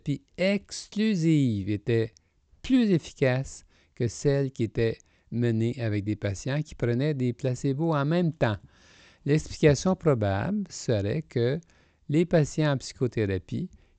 exclusive était plus efficace que celle qui était menée avec des patients qui prenaient des placebos en même temps. L'explication probable serait que les patients en psychothérapie,